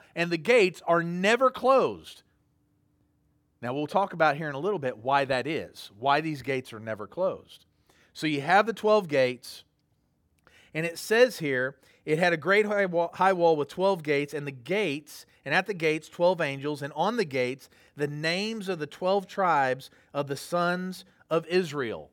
and the gates are never closed now we'll talk about here in a little bit why that is, why these gates are never closed. So you have the 12 gates, and it says here, it had a great high wall with 12 gates and the gates and at the gates 12 angels and on the gates the names of the 12 tribes of the sons of Israel.